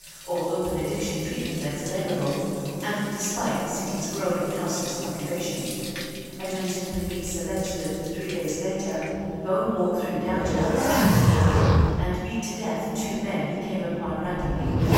or open addiction treatment beds available, and despite the city's growing houseless population. Edmonton police allege that three days later, Bone walked through downtown's Chinatown and beat to death two men he came upon randomly.